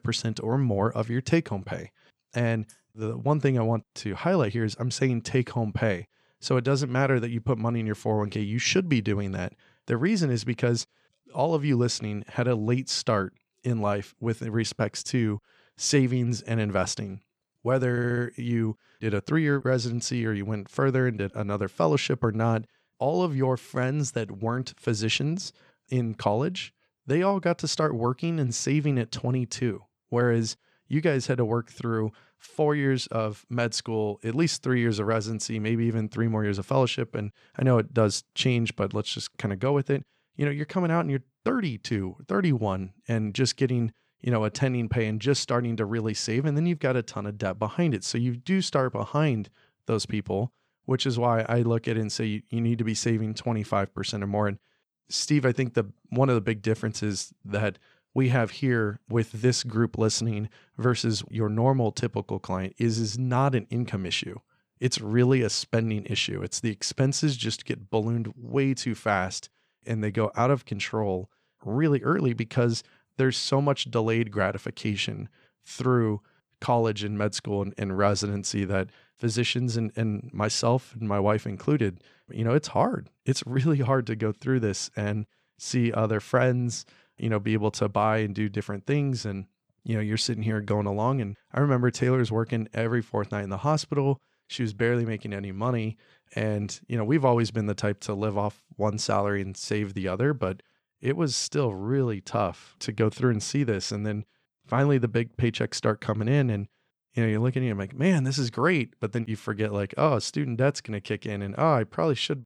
or more of your take-home pay and the one thing i want to highlight here is i'm saying take-home pay so it doesn't matter that you put money in your 401k you should be doing that the reason is because all of you listening had a late start in life with respects to savings and investing whether you did a three year residency or you went further and did another fellowship or not, all of your friends that weren't physicians in college, they all got to start working and saving at twenty-two. Whereas you guys had to work through four years of med school, at least three years of residency, maybe even three more years of fellowship. And I know it does change, but let's just kind of go with it. You know, you're coming out and you're 32, 31, and just getting you know, attending pay and just starting to really save. And then you've got a ton of debt behind it. So you do start behind those people, which is why I look at it and say you, you need to be saving 25% or more. And Steve, I think the one of the big differences that we have here with this group listening versus your normal typical client is, is not an income issue. It's really a spending issue. It's the expenses just get ballooned way too fast and they go out of control really early because there's so much delayed gratification through college and med school and residency that physicians and, and myself and my wife included, you know, it's hard. It's really hard to go through this and see other friends, you know, be able to buy and do different things. And, you know, you're sitting here going along. And I remember Taylor's working every fourth night in the hospital. She was barely making any money. And, you know, we've always been the type to live off one salary and save the other, but it was still really tough to go through and see this and then finally the big paychecks start coming in and you know you're looking at you and I'm like man this is great but then you forget like oh student debt's going to kick in and oh I probably should